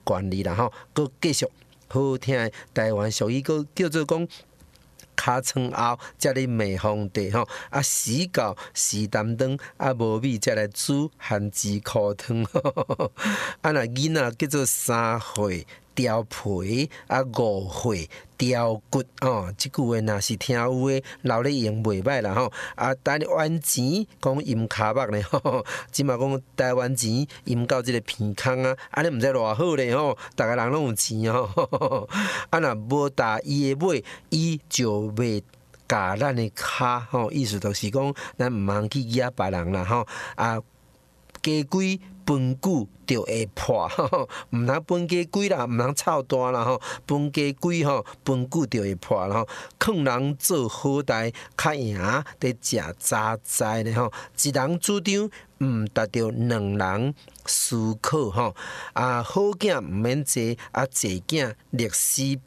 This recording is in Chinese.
管理啦吼。阁继续好好听，台湾属于阁叫做讲。尻川后，则来卖方地吼，啊，死狗、死蛋等，啊，无味则来煮咸鸡苦汤吼，啊，若囡仔叫做三岁雕皮，啊，五岁。调骨吼，即、哦、句话若是听有诶，留咧用袂歹啦吼。啊，等你还钱讲用卡巴咧，即马讲大冤钱用到即个鼻孔啊，安尼毋知偌好咧吼、哦。逐个人拢有钱吼、哦哦，啊若无、啊、打伊诶尾，伊就袂夹咱诶骹吼。意思就是讲，咱毋茫去惹别人啦吼、哦。啊，加几。分久就会破，毋通分家贵啦，毋通操大啦吼。分、哦、家贵吼，分、哦、久就会破啦吼。穷、哦、人做好大，较赢伫食早餐嘞吼。一人主张，毋、嗯、达到两人思考吼。啊，好囝毋免坐，啊坐囝立四